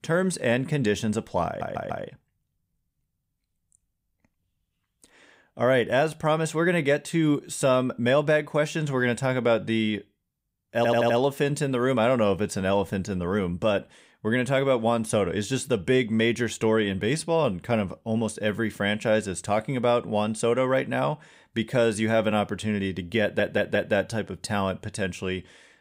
Terms and conditions apply. All right, as promised, we're going to get to some mailbag questions. We're going to talk about the elephant in the room. I don't know if it's an elephant in the room, but we're going to talk about Juan Soto. It's just the big major story in baseball, and kind of almost every franchise is talking about Juan Soto right now because you have an opportunity to get that type of talent potentially